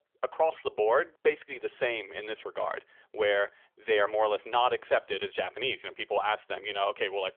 Across the board, basically the same in this regard, where they are more or less not accepted as Japanese. You know, people ask them, you know, okay, well,